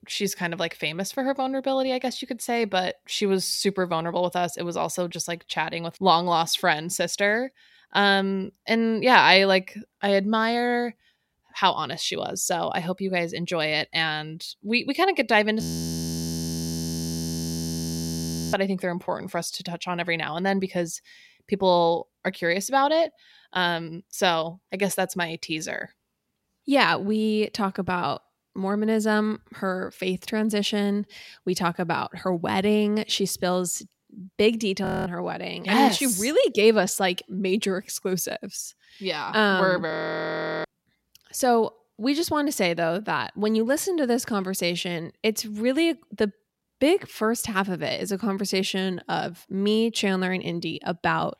she's kind of like famous for her vulnerability I guess you could say but she was super vulnerable with us it was also just like chatting with long lost friend sister um and yeah I like I admire how honest she was so I hope you guys enjoy it and we we kind of get dive into but I think they're important for us to touch on every now and then because people are curious about it um so I guess that's my teaser yeah, we talk about Mormonism, her faith transition. We talk about her wedding. She spills big details on her wedding. Yes. I and mean, she really gave us like major exclusives. Yeah, um, we're very So we just want to say, though, that when you listen to this conversation, it's really the Big first half of it is a conversation of me, Chandler, and Indy about,